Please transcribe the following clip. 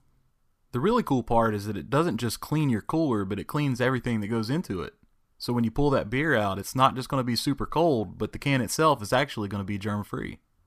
The really cool part is that it doesn't just clean your cooler, but it cleans everything that goes into it. So when you pull that beer out, it's not just going to be super cold, but the can itself is actually going to be germ free.